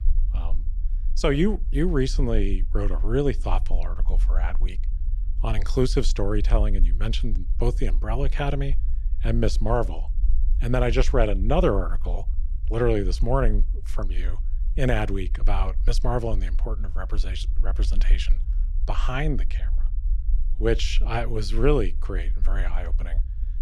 Um, so you you recently wrote a really thoughtful article for adweek on inclusive storytelling and you mentioned both the umbrella academy and miss marvel and then i just read another article literally this morning from you in adweek about miss marvel and the importance of representation behind the camera which was really great and very eye-opening.